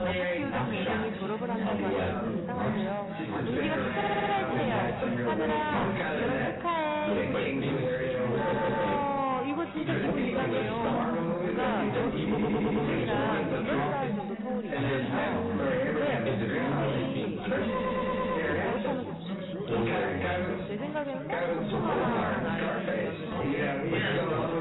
어버 키우던 동생이 졸업을 한다고 하니 기분이 이상한데요. 뭉디가 축하해 주세요. 하늘아, 졸업 축하해. 와, 이거 진짜 기분 이상해요. 뭔가 저도 동생이랑 8살 정도 터울이 있잖아요. 근데 동생이 초등학교 졸업하는 것도 참 신기했거든요. 제 생각에는 너무 조그마한 아이였는데 저도